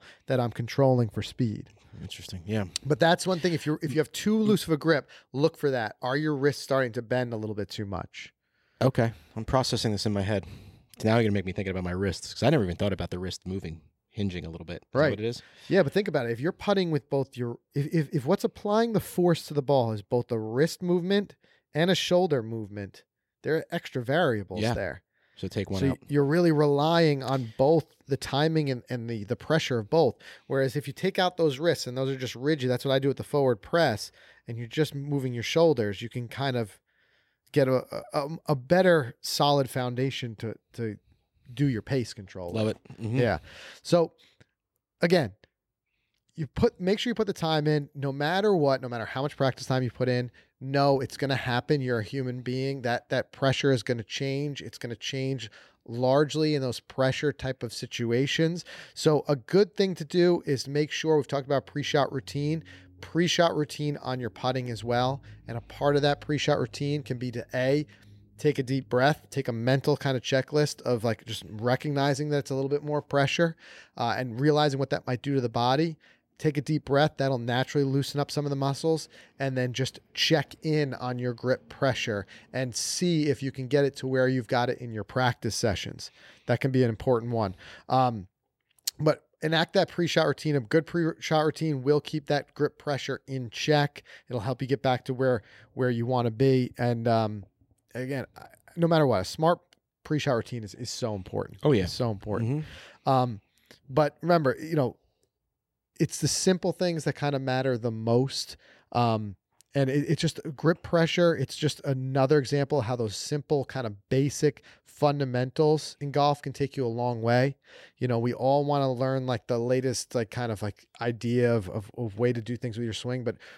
that i'm controlling for speed interesting yeah but that's one thing if you are if you have too loose of a grip look for that are your wrists starting to bend a little bit too much okay i'm processing this in my head so now you're going to make me think about my wrists cuz i never even thought about the wrist moving hinging a little bit that's right what it is yeah but think about it if you're putting with both your if, if if what's applying the force to the ball is both the wrist movement and a shoulder movement there are extra variables yeah. there so take one so out. Y- you're really relying on both the timing and, and the the pressure of both whereas if you take out those wrists and those are just rigid that's what i do with the forward press and you're just moving your shoulders you can kind of get a a, a better solid foundation to to do your pace control. Love with. it. Mm-hmm. Yeah. So again, you put make sure you put the time in no matter what, no matter how much practice time you put in, no it's going to happen, you're a human being, that that pressure is going to change, it's going to change largely in those pressure type of situations. So a good thing to do is make sure we've talked about pre-shot routine, pre-shot routine on your putting as well, and a part of that pre-shot routine can be to A Take a deep breath. Take a mental kind of checklist of like just recognizing that it's a little bit more pressure, uh, and realizing what that might do to the body. Take a deep breath. That'll naturally loosen up some of the muscles, and then just check in on your grip pressure and see if you can get it to where you've got it in your practice sessions. That can be an important one. Um, but enact that pre-shot routine. A good pre-shot routine will keep that grip pressure in check. It'll help you get back to where where you want to be and. Um, again, no matter what a smart pre shower routine is, is so important. Oh yeah. It's so important. Mm-hmm. Um, but remember, you know, it's the simple things that kind of matter the most. Um, and it's it just grip pressure. It's just another example of how those simple, kind of basic fundamentals in golf can take you a long way. You know, we all want to learn like the latest, like kind of like idea of, of, of way to do things with your swing. But